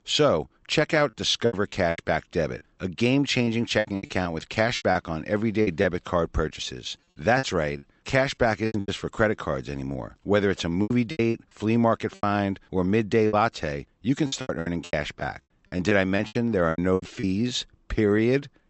So, check out Discover Cashback Debit, a game-changing checking account with cashback on everyday debit card purchases. That's right, Cashback isn't just for credit cards anymore. Whether it's a movie date, flea market find, or midday latte, you can start earning cash back. And did I mention there are no fees? Period.